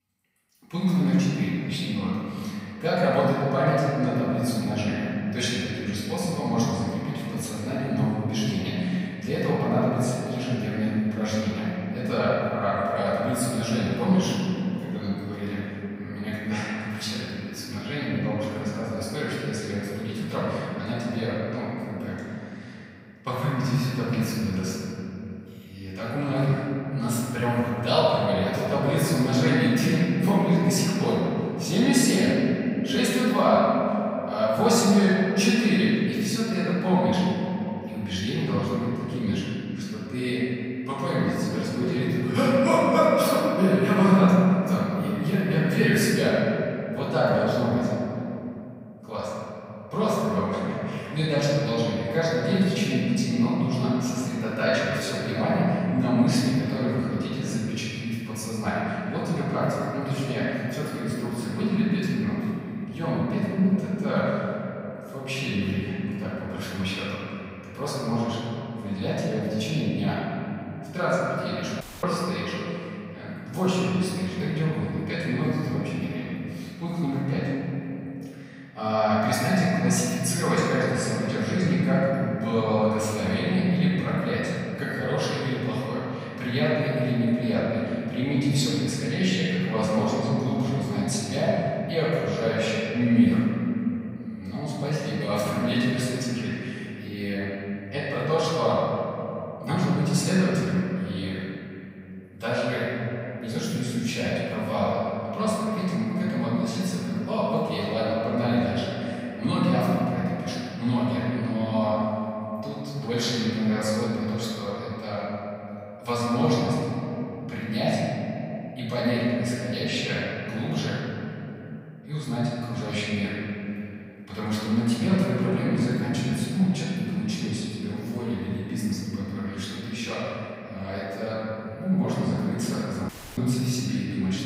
Пункт номер четыре, точнее вывод. Как работает память на таблицу умножения. Точно таким же способом можно закрепить в подсознание новое убеждение. Для этого понадобятся ежедневные упражнения. Это а, про таблицу умножения. Помнишь, когда нам говорили, меня когда обучали таблицу умножения, мне бабушка рассказывала историю, что если ее разбудить утром, она тебе, ну, как бы по памяти всю таблицу выдаст. И так у многих. Нас прям выдалбливали, эту таблицу умножения ты помнишь до сих пор. 7 и 7, 6 и 2, 8 и 4, и все ты это помнишь. И убеждения должны быть такими же, что ты по памяти тебя разбудили, и ты такой, а, а, а, что э, я богат, я, я, я верю в себя. Вот так должно быть. Классно. Просто главное. Ну и дальше продолжение. Каждый день в течение пяти минут нужно сосредотачивать все внимание на мысли, которые вы хотите запечатлить в подсознании. Вот тебе практика. Ну, точнее, все-таки инструкция. Выдели пять минут. Ема, пять минут — это вообще не время. Ну так, по большому счету. Ты просто можешь выделять ее в течение дня. В транспорте едешь, в пробке стоишь, в очереди стоишь, да где угодно. Пять минут — это вообще не время. Пункт номер пять перестаньте классифицировать каждое событие в жизни как благословение или проклятие, как хорошее или плохое, приятное или неприятное. Примите все происходящее как возможность глубже узнать себя и окружающий мир. Ну, спасибо, автор. Мне теперь с этим жить. И это про то, что нужно быть исследователем и даже не за что изучать провалы, а просто к, этим, к этому относиться как О, окей, ладно, погнали дальше. Многие авторы про это пишут, многие, но тут больше мне понравился вывод про то, что это возможность принять и понять происходящее глубже и узнать окружающий мир. Потому что на тебе твои проблемы не заканчиваются. Ну, что-то не получилось, у тебя уволили, или бизнес не попер, или что-то еще. Это, ну, можно закрыться, замкнуться в себе и думать,